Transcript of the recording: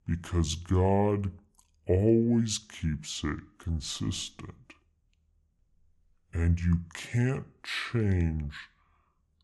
Because God always keeps it consistent. And you can't change